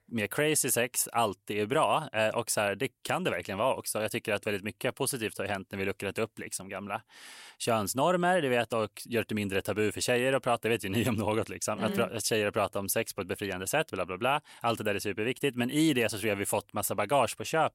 mer crazy sex alltid är bra eh, och så här, det kan det verkligen vara också. Jag tycker att väldigt mycket positivt har hänt när vi luckrat upp liksom gamla könsnormer, du vet och gjort det mindre tabu för tjejer att prata, det vet ju ni om något liksom, mm. att tjejer pratar om sex på ett befriande sätt, blablabla, bla, bla. allt det där är superviktigt men i det så tror jag vi fått massa bagage på